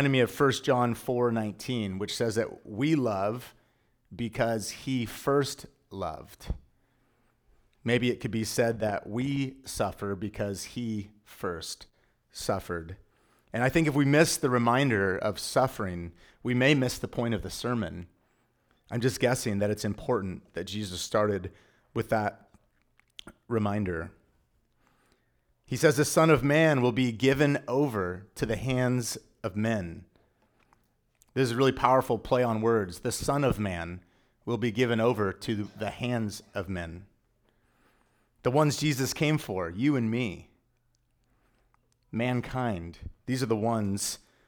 me of 1 John 4 19, which says that we love because he first loved. Maybe it could be said that we suffer because he first suffered. And I think if we miss the reminder of suffering, we may miss the point of the sermon. I'm just guessing that it's important that Jesus started with that reminder. He says the son of man will be given over to the hands of men. This is a really powerful play on words. The son of man will be given over to the hands of men. The ones Jesus came for, you and me. Mankind. These are the ones